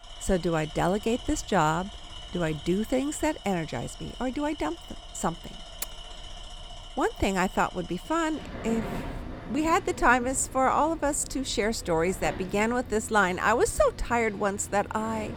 so do i delegate this job do i do things that energize me or do i dump th- something one thing i thought would be fun if we had the time as for all of us to share stories that began with this line I was so tired once that I,